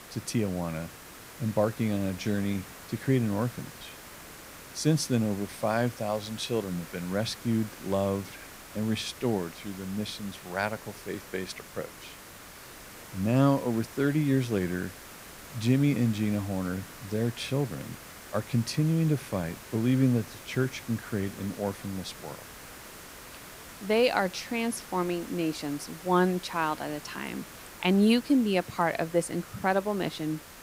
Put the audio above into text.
to Tijuana, embarking on a journey to create an orphanage. Since then, over 5,000 children have been rescued, loved, and restored through the mission's radical faith based approach. And now, over 30 years later, Jimmy and Gina Horner, their children, are continuing to fight, believing that the church can create an orphanless world. They are transforming nations one child at a time, and you can be a part of this incredible mission